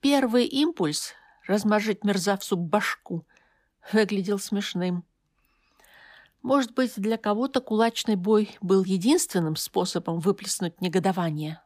первый импульс — размажить мерзавцу башку — выглядел смешным. Может быть, для кого-то кулачный бой был единственным способом выплеснуть негодование,